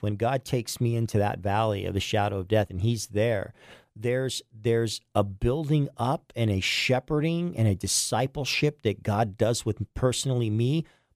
when God takes me into that valley of the shadow of death and He's there, there's there's a building up and a shepherding and a discipleship that God does with personally me.